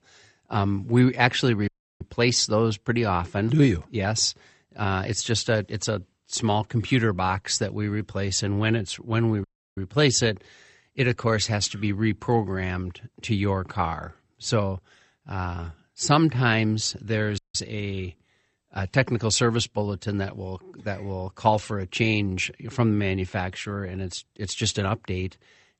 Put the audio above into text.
we actually replace those pretty often do you yes uh, it's just a it's a small computer box that we replace and when it's when we replace it it of course has to be reprogrammed to your car so uh, sometimes there's a, a technical service bulletin that will that will call for a change from the manufacturer and it's it's just an update